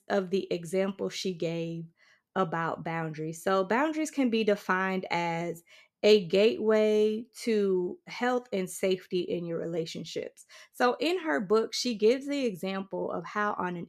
of the example she gave about boundaries. So, boundaries can be defined as a gateway to health and safety in your relationships. So, in her book, she gives the example of how on an